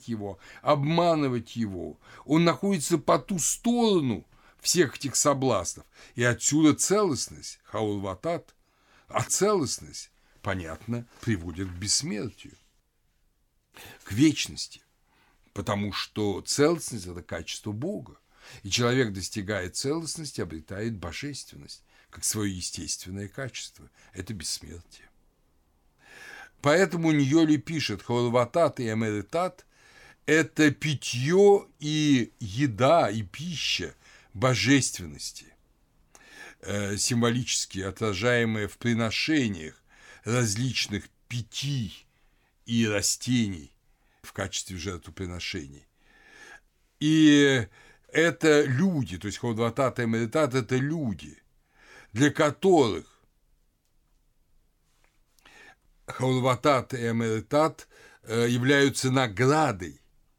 его, обманывать его. Он находится по ту сторону всех этих собластов, и отсюда целостность, Хаулватат. А целостность, понятно, приводит к бессмертию, к вечности, потому что целостность – это качество Бога. И человек, достигая целостности, обретает божественность, как свое естественное качество. Это бессмертие. Поэтому Ньоли пишет, хорватат и америтат – это питье и еда, и пища божественности символически отражаемые в приношениях различных пяти и растений в качестве жертвоприношений. И это люди, то есть ходватата и эмеритат – это люди, для которых Хаурватат и эмеритат являются наградой